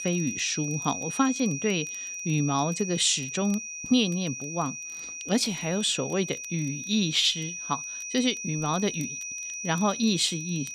飞羽书哈，我发现你对羽毛这个始终念念不忘，而且还有所谓的羽翼师哈，就是羽毛的羽，然后翼是艺